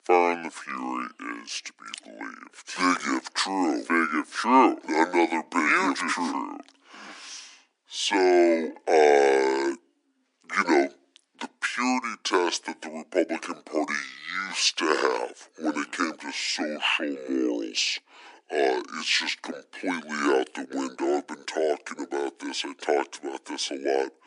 Fire and the Fury is to be believed. Big if true. Big if true. Another big Huge if, if, true. if true. So, uh, you know, the purity test that the Republican Party used to have when mm-hmm. it came to social morals uh, is just completely out the window. I've been talking about this. I talked about this a lot